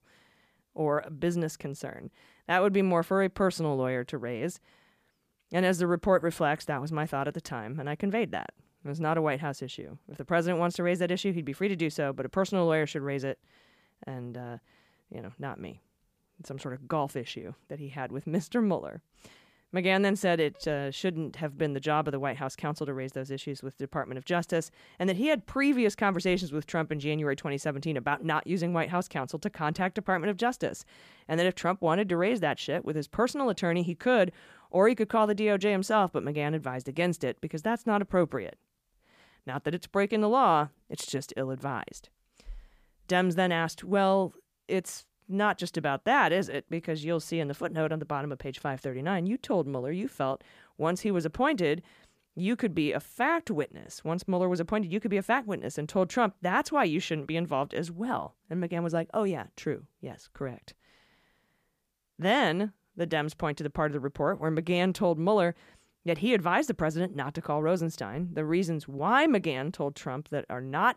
or a business concern that would be more for a personal lawyer to raise and as the report reflects that was my thought at the time and i conveyed that it was not a white house issue if the president wants to raise that issue he'd be free to do so but a personal lawyer should raise it and uh, you know not me it's some sort of golf issue that he had with mr. mueller McGahn then said it uh, shouldn't have been the job of the White House counsel to raise those issues with the Department of Justice and that he had previous conversations with Trump in January 2017 about not using White House counsel to contact Department of Justice and that if Trump wanted to raise that shit with his personal attorney, he could, or he could call the DOJ himself, but McGahn advised against it because that's not appropriate. Not that it's breaking the law, it's just ill-advised. Dems then asked, well, it's... Not just about that, is it? Because you'll see in the footnote on the bottom of page 539, you told Mueller you felt once he was appointed, you could be a fact witness. Once Mueller was appointed, you could be a fact witness and told Trump, that's why you shouldn't be involved as well. And McGahn was like, oh, yeah, true. Yes, correct. Then the Dems point to the part of the report where McGahn told Mueller that he advised the president not to call Rosenstein. The reasons why McGahn told Trump that are not